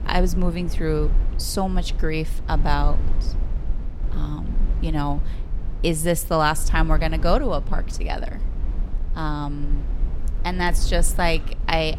I was moving through so much grief about, um, you know, is this the last time we're going to go to a park together? Um, and that's just like I,